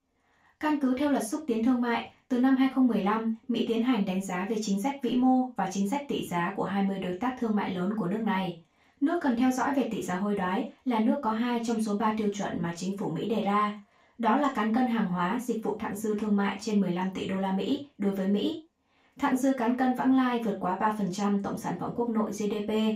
Căn cứ theo luật xúc tiến thương mại, từ năm 2015, Mỹ tiến hành đánh giá về chính sách vĩ mô và chính sách tỷ giá của 20 đối tác thương mại lớn của nước này. Nước cần theo dõi về tỷ giá hối đoái là nước có hai trong số 3 tiêu chuẩn mà chính phủ Mỹ đề ra, đó là cán cân hàng hóa dịch vụ thặng dư thương mại trên 15 tỷ đô la Mỹ đối với Mỹ. Thặng dư cán cân vãng lai vượt quá 3% tổng sản phẩm quốc nội GDP